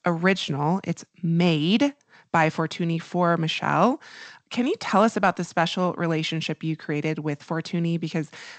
original. It's made by Fortuny for Michelle. Can you tell us about the special relationship you created with Fortuny? Because,